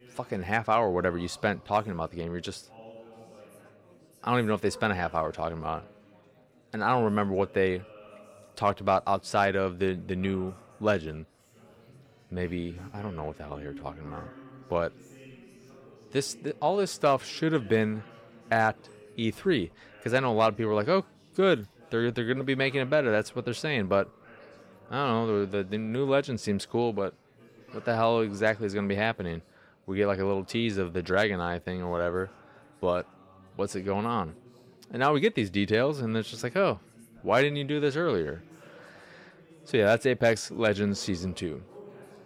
fucking half hour or whatever you spent talking about the game you're just i don't even know if they spent a half hour talking about it and i don't remember what they talked about outside of the, the new legend maybe i don't know what the hell they were talking about but this— the, all this stuff should have been at e3 because i know a lot of people are like oh good they're, they're going to be making it better, that's what they're saying, but i don't know, the, the, the new legend seems cool, but what the hell exactly is going to be happening? we get like a little tease of the dragon eye thing or whatever, but what's it going on? and now we get these details and it's just like, oh, why didn't you do this earlier? so yeah, that's apex legends season 2.